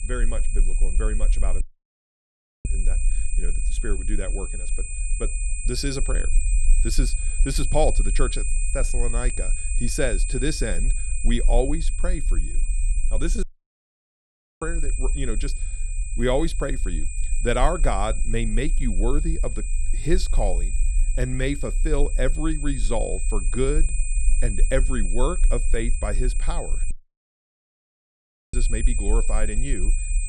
very much biblical and very much about enlightening and, and that you know that the Spirit would do that work in us. But but this is a prayer. This is this is Paul to the church at Thessalonica. He says, "To this end, we always pray for you." Now, this is prayer that you know, just we always pray for you that our God may make you worthy of the His calling. And may fulfill every resolve for good and every work of faith by his power, Jesus may be glorified in you